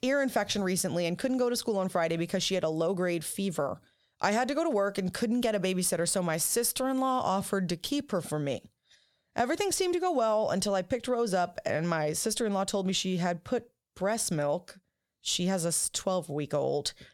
ear infection recently and couldn't go to school on Friday because she had a low-grade fever. I had to go to work and couldn't get a babysitter, so my sister-in-law offered to keep her for me. Everything seemed to go well until I picked Rose up, and my sister-in-law told me she had put breast milk. She has a twelve-week-old